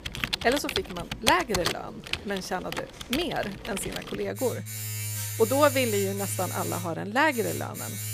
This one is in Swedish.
Eller så fick man lägre lön, men tjänade mer än sina kollegor. Och då ville ju nästan alla ha den lägre lönen,